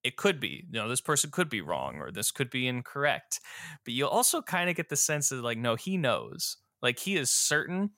it could be, you know, this person could be wrong or this could be incorrect. But you also kind of get the sense of like, no, he knows like he is certain,